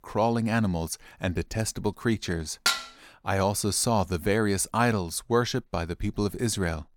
crawling animals and detestable creatures. I also saw the various idols worshipped by the people of Israel.